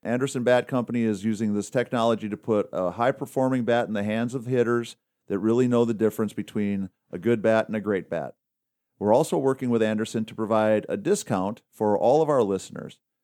Anderson Bat Company is using this technology to put a high performing bat in the hands of hitters that really know the difference between a good bat and a great bat. We're also working with Anderson to provide a discount for all of our listeners.